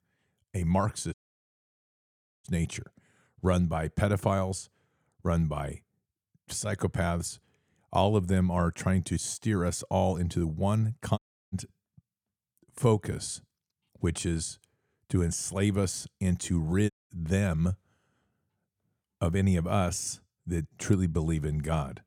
a Marxist worst nature, run by pedophiles, run by Psychopaths, all of them are trying to steer us all into one constant focus, which is to enslave us and to rid them of any of us that truly believe in God.